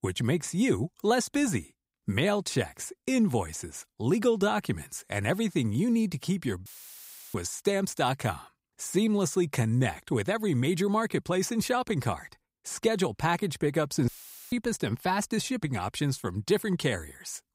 which makes you less busy. Mail checks, invoices, legal documents, and everything you need to keep your business with Stamps.com seamlessly connect with every major marketplace and shopping cart. Schedule package pickups and cheapest and fastest shipping options from different carriers.